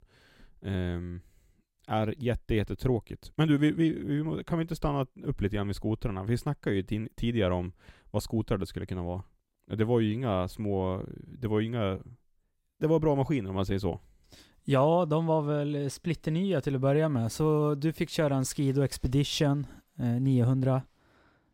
Um, är jätte, jättetråkigt. Men du, vi, vi, vi, kan vi inte stanna upp lite grann med skotrarna? Vi snackade ju tidigare om vad skotrar det skulle kunna vara. Det var ju inga små, det var ju inga... Det var bra maskiner om man säger så. Ja, de var väl splitternya till att börja med. Så du fick köra en Skido Expedition 900.